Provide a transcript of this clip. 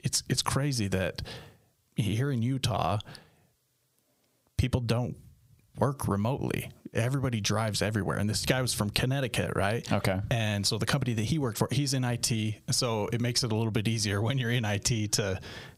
it's it's crazy that here in utah people don't work remotely everybody drives everywhere and this guy was from connecticut right okay and so the company that he worked for he's in i.t so it makes it a little bit easier when you're in i.t to